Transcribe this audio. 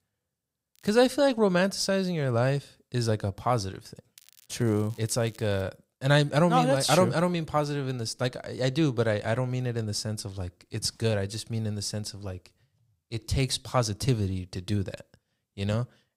I feel like romanticizing your life is like a positive thing. True. It's like a. And I don't mean I don't, no, mean like, I, don't I don't mean positive in this like I, I do, but I, I don't mean it in the sense of like it's good. I just mean in the sense of like it takes positivity to do that, you know,